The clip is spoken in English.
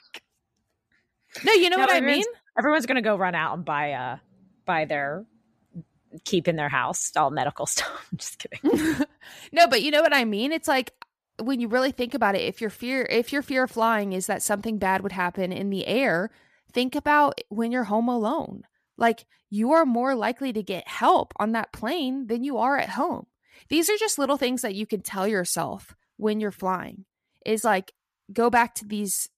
no, you know no, what I everyone's, mean? Everyone's going to go run out and buy uh buy their keep in their house all medical stuff. I'm just kidding. no, but you know what I mean? It's like when you really think about it if your fear if your fear of flying is that something bad would happen in the air think about when you're home alone like you are more likely to get help on that plane than you are at home these are just little things that you can tell yourself when you're flying is like go back to these